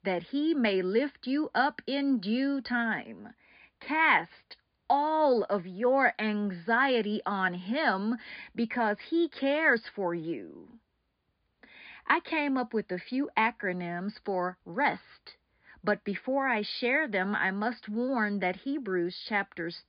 that he may lift you up in due time. Cast all of your anxiety on him because he cares for you. I came up with a few acronyms for rest, but before I share them, I must warn that Hebrews chapters